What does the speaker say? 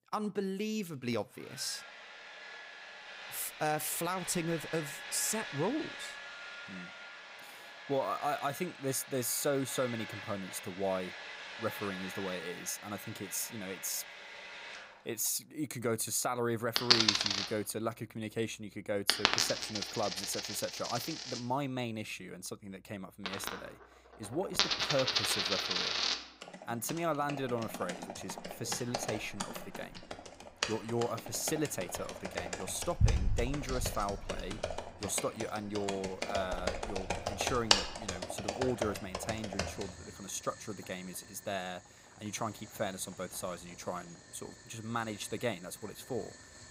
unbelievably obvious, f- uh, flouting of, of set rules. Hmm. Well, I, I think there's there's so so many components to why refereeing is the way it is, and I think it's you know it's it's you could go to salary of referees you could go to lack of communication you could go to perception of clubs etc cetera, etc cetera. i think that my main issue and something that came up for me yesterday is what is the purpose of refereeing and to me i landed on a phrase which is facilitation of the game you are a facilitator of the game you're stopping dangerous foul play you're, st- you're and you're, uh you're ensuring that you know sort of order is maintained you're ensuring that the kind of structure of the game is is there and you try and keep fairness on both sides and you try and sort of just manage the game that's what it's for